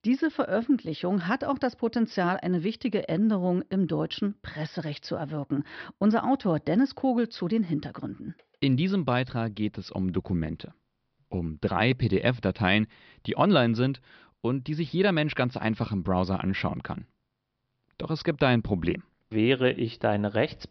diese veröffentlichung hat auch das potenzial eine wichtige änderung im deutschen presserecht zu erwirken unser autor dennis kogel zu den hintergründen in diesem Beitrag geht es um Dokumente. Um drei PDF-Dateien, die online sind und die sich jeder Mensch ganz einfach im Browser anschauen kann. Doch es gibt da ein Problem. Wäre ich deine